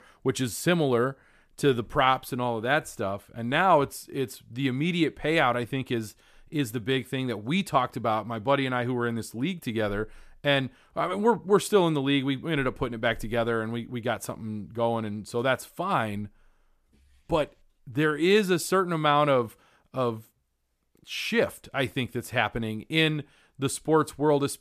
which is similar. To the props and all of that stuff, and now it's it's the immediate payout. I think is is the big thing that we talked about. My buddy and I, who were in this league together, and we're we're still in the league. We ended up putting it back together, and we we got something going, and so that's fine. But there is a certain amount of of shift, I think, that's happening in the sports world,